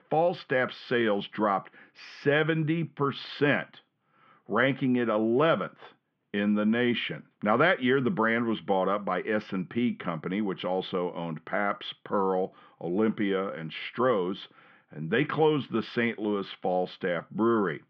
Falstaff's sales dropped 70%, ranking it 11th in the nation. Now, that year, the brand was bought up by SP Company, which also owned PAPS, Pearl, Olympia, and Stroh's, and they closed the St. Louis Falstaff Brewery.